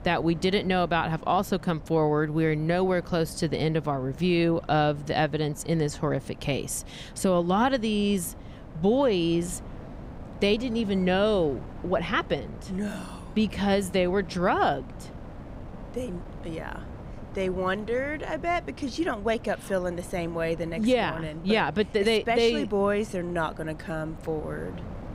that we didn't know about have also come forward. We are nowhere close to the end of our review of the evidence in this horrific case." So a lot of these boys they didn't even know what happened. No. Because they were drugged. They... Yeah. They wondered, I bet, because you don't wake up feeling the same way the next yeah, morning. Yeah, yeah, but they... Especially they, boys, they're not going to come forward.